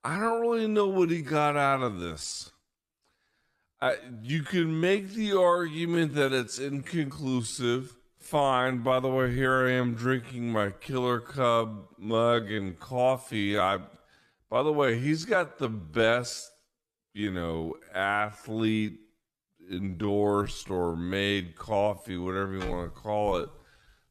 i don't really know what he got out of this I, you can make the argument that it's inconclusive fine by the way here i am drinking my killer cub mug and coffee I, by the way he's got the best you know athlete endorsed or made coffee whatever you want to call it